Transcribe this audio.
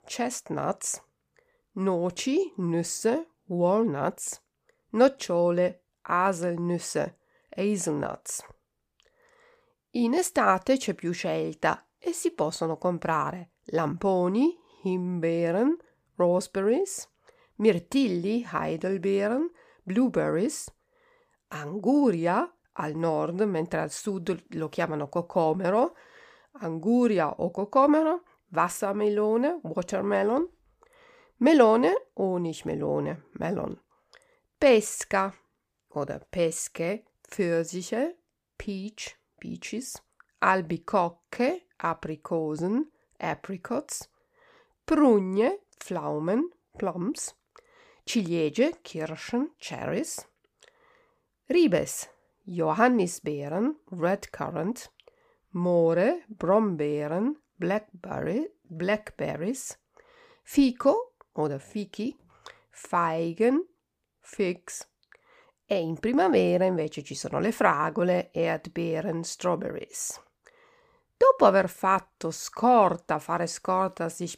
chestnuts noci, nüsse, walnuts, nocciole, haselnüsse, hazelnuts. In estate c'è più scelta e si possono comprare lamponi, himbeeren, raspberries, mirtilli, heidelberen, blueberries, anguria al nord mentre al sud lo chiamano cocomero, anguria o cocomero, watermelon, watermelon. Melone, oh nicht Melone, Melon. Pesca oder Pesche, Pfirsiche, Peach, Peaches. Albicocche, Aprikosen, Apricots. Prunie, Pflaumen, Plums. Ciliege, Kirschen, Cherries. Ribes, Johannisbeeren, Redcurrant. More, Brombeeren, Blackberry, Blackberries. Fico. O da fichi, feigen, figs e in primavera invece ci sono le fragole e add strawberries. Dopo aver fatto scorta, fare scorta sich